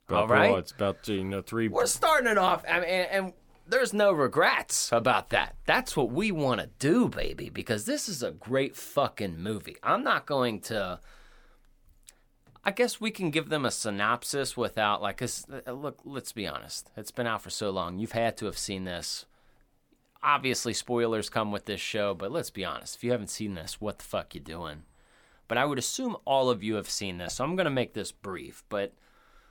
About All the right. It's about to, you know, three We're starting it off I mean, and and there's no regrets about that. That's what we want to do, baby, because this is a great fucking movie. I'm not going to. I guess we can give them a synopsis without, like, cause, look. Let's be honest. It's been out for so long. You've had to have seen this. Obviously, spoilers come with this show. But let's be honest. If you haven't seen this, what the fuck you doing? But I would assume all of you have seen this, so I'm gonna make this brief. But